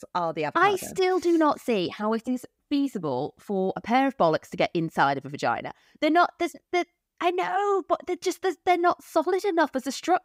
are the avocado. I still do not see how it is feasible for a pair of bollocks to get inside of a vagina. They're not. There's, they're, I know, but they're just—they're not solid enough as a